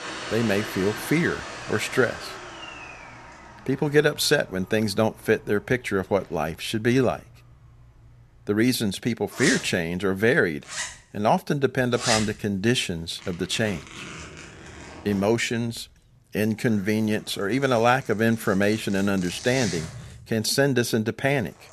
they may feel fear or stress. People get upset when things don't fit their picture of what life should be like. The reasons people fear change are varied and often depend upon the conditions of the change. Emotions, inconvenience or even a lack of information and understanding can send us into panic